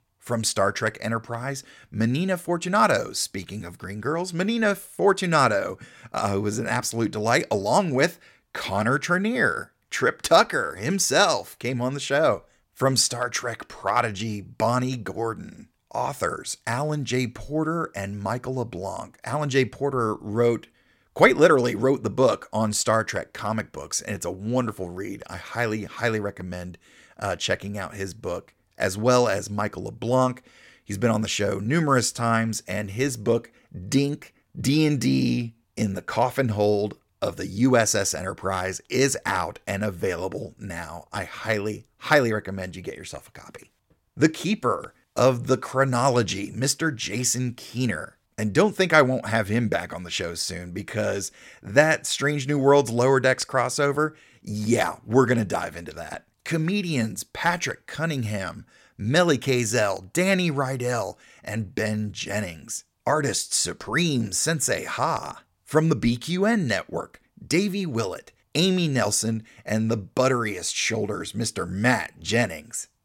From Star Trek Enterprise, Manina Fortunato, speaking of green girls, Manina Fortunato, who uh, was an absolute delight along with Connor Trinneer, Trip Tucker himself came on the show. From Star Trek Prodigy, Bonnie Gordon authors alan j porter and michael leblanc alan j porter wrote quite literally wrote the book on star trek comic books and it's a wonderful read i highly highly recommend uh, checking out his book as well as michael leblanc he's been on the show numerous times and his book dink d&d in the coffin hold of the uss enterprise is out and available now i highly highly recommend you get yourself a copy the keeper of the chronology, Mr. Jason Keener. And don't think I won't have him back on the show soon because that Strange New Worlds Lower Decks crossover, yeah, we're going to dive into that. Comedians Patrick Cunningham, Melly Kazell, Danny Rydell, and Ben Jennings. Artist Supreme Sensei Ha. From the BQN Network, Davey Willett, Amy Nelson, and the butteriest shoulders, Mr. Matt Jennings.